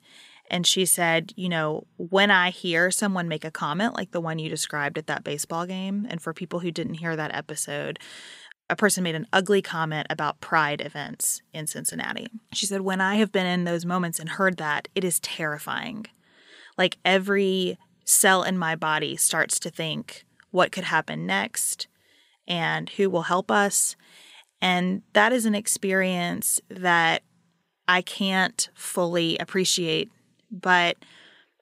And she said, You know, when I hear someone make a comment like the one you described at that baseball game, and for people who didn't hear that episode, a person made an ugly comment about Pride events in Cincinnati. She said, When I have been in those moments and heard that, it is terrifying. Like every cell in my body starts to think what could happen next and who will help us. And that is an experience that I can't fully appreciate, but